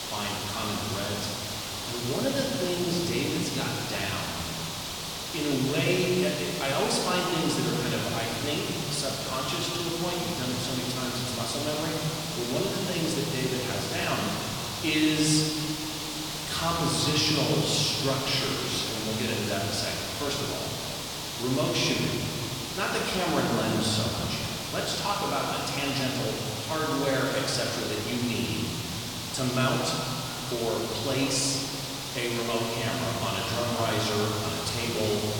find common threads. And one of the things David's got down in a way, I always find things that are kind of, I think, subconscious to a point. You've done it so many times, it's muscle memory. But one of the things that David has down is, Compositional structures, and we'll get into that in a second. First of all, remote shooting—not the camera and lens so much yet. Let's talk about the tangential hardware, etc., that you need to mount or place a remote camera on a drum riser, on a table,